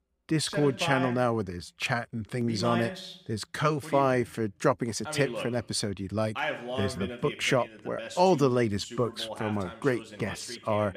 Discord channel now where there's chat and things on it. There's Ko Fi for dropping us a tip for an episode you'd like. There's the bookshop where all the latest books from our great guests are.